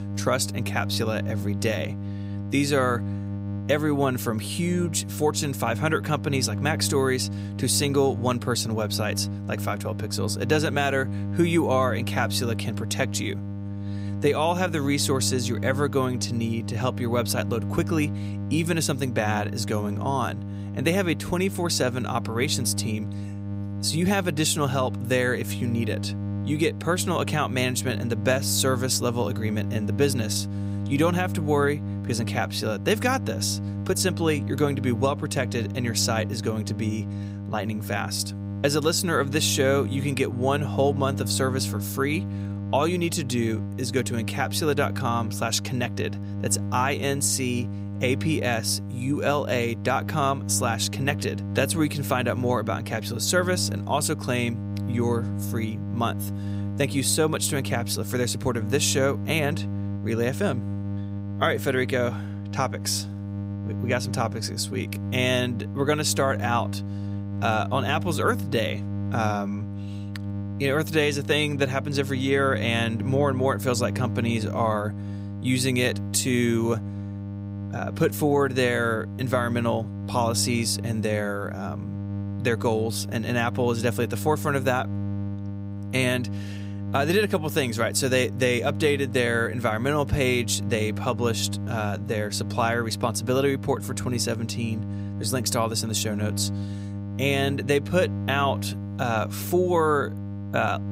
trust Encapsula every day. These are everyone from huge Fortune 500 companies like Mac Stories to single one-person websites like 512 Pixels. It doesn't matter who you are and Capsula can protect you. They all have the resources you're ever going to need to help your website load quickly, even if something bad is going on. And they have a 24-7 operations team, so you have additional help there if you need it. You get personal account management and the best service level agreement in the business. You don't have to worry, because Encapsula. They've got this. Put simply, you're going to be well protected and your site is going to be lightning fast. As a listener of this show, you can get one whole month of service for free. All you need to do is go to encapsula.com/connected. That's i n c a p s u l a.com/connected. That's where you can find out more about Encapsula's service and also claim your free month. Thank you so much to Encapsula for their support of this show and Relay FM. All right, Federico. Topics. We, we got some topics this week, and we're going to start out uh, on Apple's Earth Day. Um, you know, Earth Day is a thing that happens every year, and more and more, it feels like companies are using it to uh, put forward their environmental policies and their um, their goals. And, and Apple is definitely at the forefront of that. And uh, they did a couple of things, right? So they they updated their environmental page. They published uh, their supplier responsibility report for 2017. There's links to all this in the show notes. And they put out uh, four